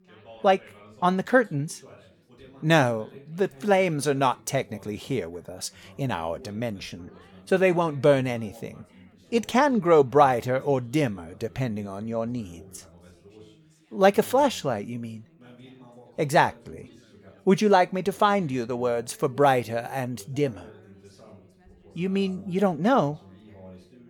Like on the curtains? No, the flames are not technically here with us, in our dimension, so they won't burn anything. It can grow brighter or dimmer depending on your needs. Like a flashlight, you mean? Exactly. Would you like me to find you the words for brighter and dimmer? You mean you don't know?